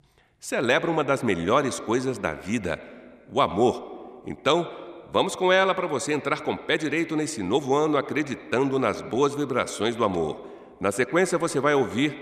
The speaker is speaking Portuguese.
celebra uma das melhores coisas da vida: o amor. Então, Vamos com ela para você entrar com pé direito nesse novo ano, acreditando nas boas vibrações do amor. Na sequência, você vai ouvir